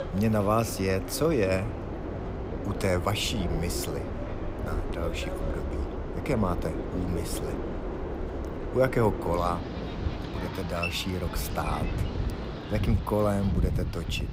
mě na vás je, co je u té vaší mysli na další období. Jaké máte úmysly? U jakého kola budete další rok stát? Jakým kolem budete